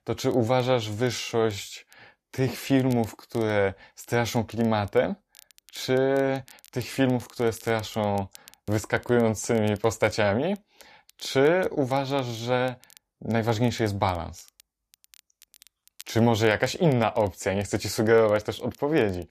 to czy uważasz wyższość tych filmów, które straszą klimatem, czy tych filmów, które straszą wyskakującymi postaciami, czy uważasz, że Najważniejszy jest balans. Czy może jakaś inna opcja? Nie chcę Ci sugerować też odpowiedzi.